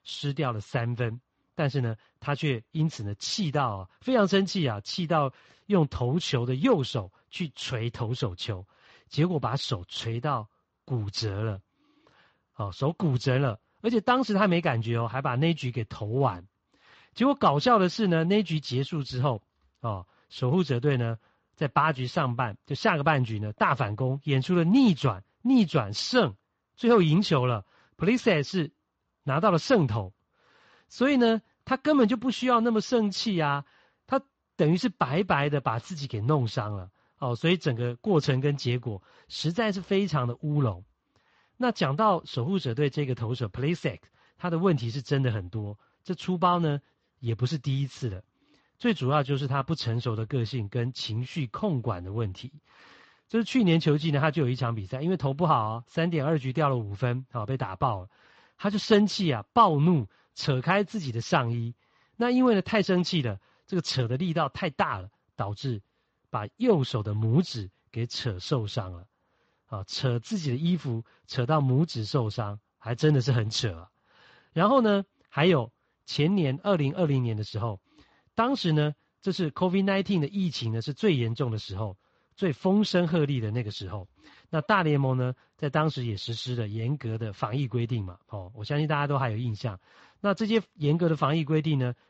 失掉了三分。但是呢，他却因此呢气到、啊、非常生气啊，气到用投球的右手去锤投手球，结果把手锤到骨折了。哦，手骨折了，而且当时他没感觉哦，还把那一局给投完。结果搞笑的是呢，那一局结束之后，哦，守护者队呢，在八局上半就下个半局呢大反攻，演出了逆转，逆转胜，最后赢球了。Playse 是拿到了胜头，所以呢，他根本就不需要那么生气啊，他等于是白白的把自己给弄伤了哦，所以整个过程跟结果实在是非常的乌龙。那讲到守护者队这个投手 Playse，他的问题是真的很多，这粗包呢。也不是第一次了，最主要就是他不成熟的个性跟情绪控管的问题。就是去年球季呢，他就有一场比赛，因为投不好、哦，三点二局掉了五分，啊、哦，被打爆了，他就生气啊，暴怒，扯开自己的上衣。那因为呢，太生气了，这个扯的力道太大了，导致把右手的拇指给扯受伤了。啊、哦，扯自己的衣服，扯到拇指受伤，还真的是很扯、啊。然后呢，还有。前年二零二零年的时候，当时呢，这是 COVID-19 的疫情呢是最严重的时候，最风声鹤唳的那个时候。那大联盟呢，在当时也实施了严格的防疫规定嘛。哦，我相信大家都还有印象。那这些严格的防疫规定呢